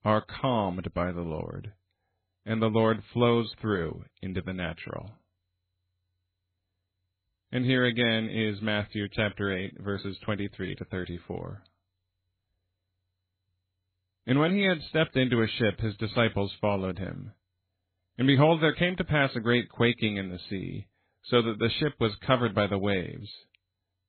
are calmed by the Lord. And the Lord flows through into the natural. And here again is Matthew chapter 8, verses 23 to 34. And when he had stepped into a ship, his disciples followed him. And behold, there came to pass a great quaking in the sea, so that the ship was covered by the waves.